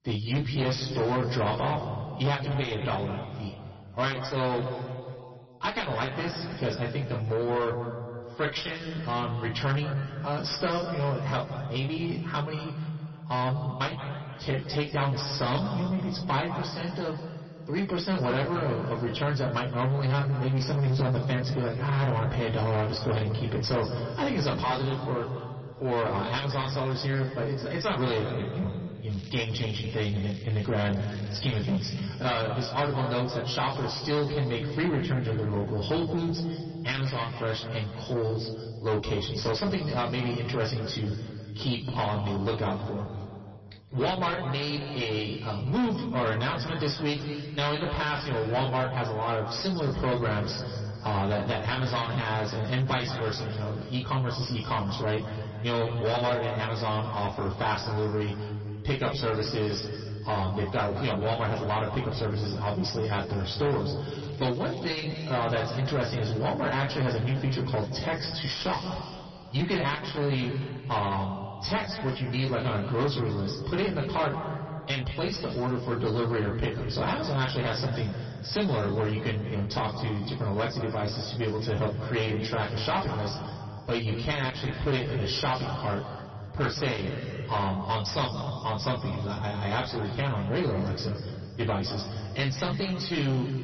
the ups store drop-off you have to pay a dollar fee all right so i kind of like this because i think the more friction on returning uh, stuff you know it help, maybe how many um might t- take down some you know maybe it's five percent of three percent whatever of, of returns that might normally happen maybe somebody who's on the fence will be like ah, I don't want to pay a dollar I'll just go ahead and keep it so I think it's a positive for for uh, Amazon sellers here but it's it's not really a you know you know game-changing thing in the in the grand scheme of things uh, this article notes that shoppers still can make free returns of their local Whole Foods Amazon Fresh and Kohl's location. So, something uh, maybe interesting to keep on the lookout for. Walmart made a uh, move or announcement this week. Now, in the past, you know, Walmart has a lot of similar programs uh, that, that Amazon has and, and vice versa. You know, e commerce is e commerce, right? You know, Walmart and Amazon offer fast delivery pickup services. Um, they've got, you know, Walmart has a lot of pickup services, obviously, at their stores. But one thing uh, that's interesting is Walmart actually has a new feature called text to shop. You could actually um, text what you need, like on a grocery list, put it in the cart, and place the order for delivery or pickup. So Amazon actually has something similar where you can, you know, talk to different Alexa devices to be able to help create and track a shopping list, but you can't actually put it in the shopping cart per se um, on some. On some features, I, I absolutely can on regular Alexa devices, and something to